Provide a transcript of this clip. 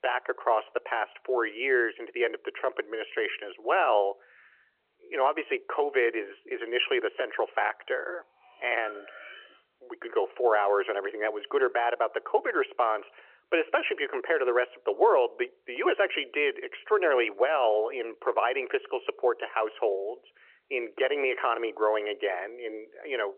back across the past four years into the end of the Trump administration as well. You know, obviously COVID is is initially the central factor and we could go four hours on everything. That was good or bad about the COVID response. But especially if you compare to the rest of the world, the, the US actually did extraordinarily well in providing fiscal support to households, in getting the economy growing again. In you know,